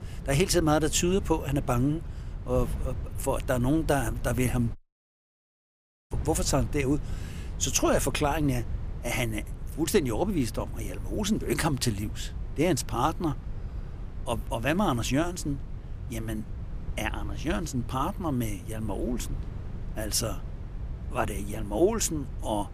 der er helt tiden meget, der tyder på, at han er bange, og, og for, at der er nogen, der, der vil ham hvorfor tager han derud? Så tror jeg, at forklaringen er, at han er fuldstændig overbevist om, at Hjalmar vil ikke ham til livs. Det er hans partner. Og, og, hvad med Anders Jørgensen? Jamen, er Anders Jørgensen partner med Hjalmar Olsen? Altså, var det Hjalmar Olsen og